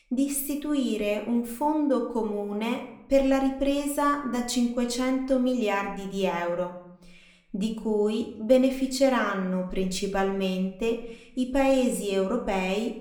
di istituire un fondo comune per la ripresa da 500 miliardi di euro, di cui beneficeranno principalmente i paesi europei